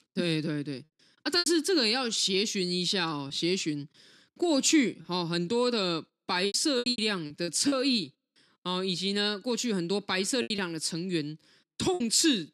。对对对，啊，但是这个要斜寻一下哦，斜寻过去，哈，很多的白色力量的侧翼。啊、哦，以及呢，过去很多白色力量的成员痛斥